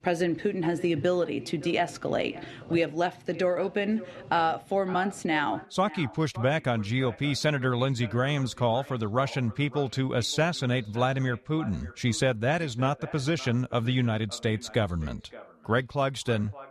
President Putin has the ability to de escalate. We have left the door open uh, for months now. Saki pushed back on GOP Senator Lindsey Graham's call for the Russian people to assassinate Vladimir Putin. She said that is not the position of the United States government. Greg Clugston.